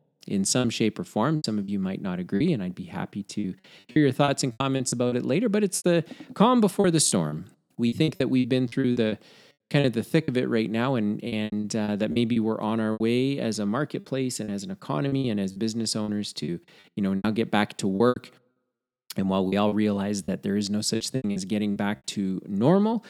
in some shape or form. Some of you might not agree, and I'd be happy to hear your thoughts and comments about it later, but it's the calm before the storm. We think that we've been through the Kind of the thick of it right now, and, and uh, that maybe we're on our way as a marketplace and as an economy and as business owners to you know now get back to work. And while we all realize that there is no such thing as getting back to normal,